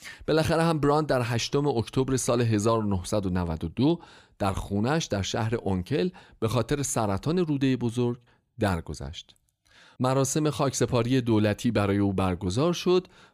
بالاخره هم براند در 8 اکتبر سال 1992 در خونش در شهر اونکل به خاطر سرطان روده بزرگ درگذشت. مراسم خاکسپاری دولتی برای او برگزار شد